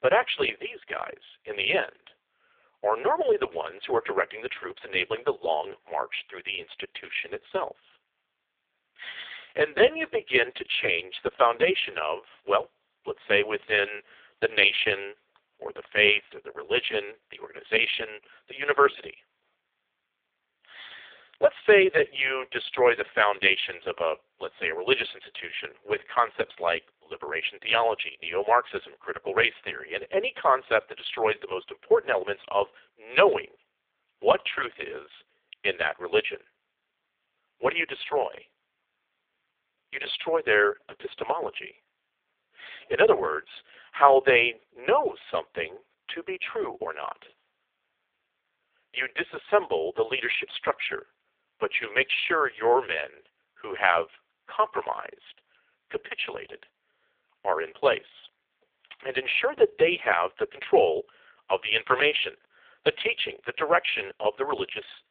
but actually, these guys, in the end, are normally the ones who are directing the troops, enabling the long march through the institution itself. And then you begin to change the foundation of, well, let's say within. The nation, or the faith, or the religion, the organization, the university. Let's say that you destroy the foundations of a, let's say, a religious institution with concepts like liberation theology, neo Marxism, critical race theory, and any concept that destroys the most important elements of knowing what truth is in that religion. What do you destroy? You destroy their epistemology. In other words, how they know something to be true or not. You disassemble the leadership structure, but you make sure your men who have compromised, capitulated, are in place, and ensure that they have the control of the information, the teaching, the direction of the religious